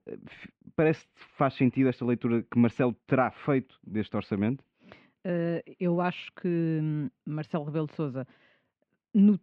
f- parece-te faz sentido esta leitura que Marcelo terá feito deste orçamento? Uh, eu acho que, Marcelo Rebelo de Sousa,